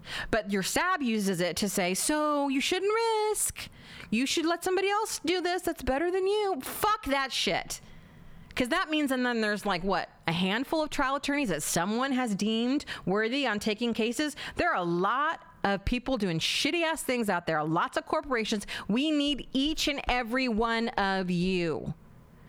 But your sab uses it to say, so you shouldn't risk. You should let somebody else do this that's better than you. Fuck that shit. Because that means, and then there's like what? A handful of trial attorneys that someone has deemed worthy on taking cases. There are a lot. Of people doing shitty ass things out there, lots of corporations. We need each and every one of you.